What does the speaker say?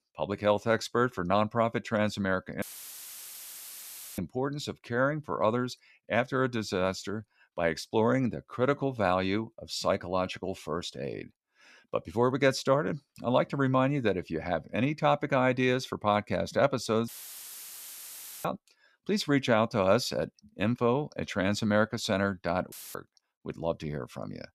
public health expert for nonprofit Transamerica importance of caring for others after a disaster by exploring the critical value of psychological first aid. But before we get started, I'd like to remind you that if you have any topic ideas for podcast episodes about, please reach out to us at info at We'd love to hear from you.